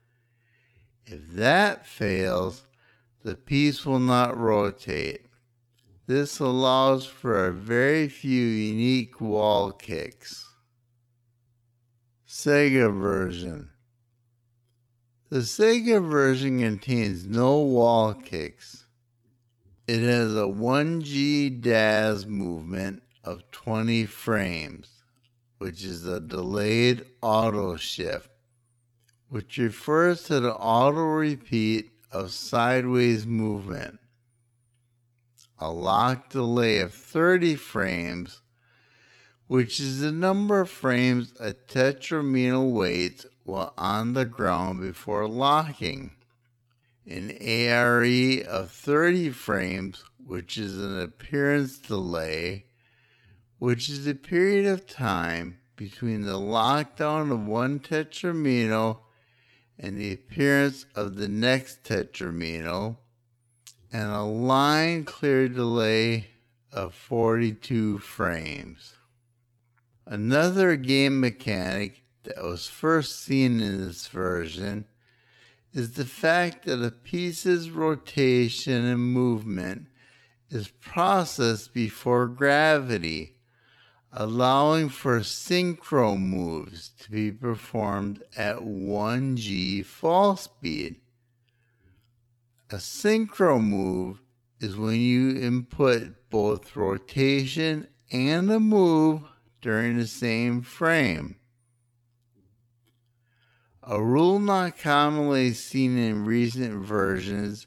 If that fails, the piece will not rotate. This allows for a very few unique wall kicks. Sega version The Sega version contains no wall kicks. It has a 1G DAS movement of 20 frames, which is a delayed auto shift, which refers to the auto repeat of sideways movement. A lock delay of 30 frames which is the number of frames a tetramino waits while on the ground before locking, an ARE of 30 frames, which is an appearance delay, which is the period of time between the lockdown of one tetramino and the appearance of the next tetramino, and a line clear delay of 42 frames. Another game mechanic that was first seen in this version is the fact that a piece's rotation and movement is processed before gravity, allowing for synchro moves to be performed at 1G fall speed. A synchro move is when you input both rotation and a move during the same frame. A rule not commonly seen in recent versions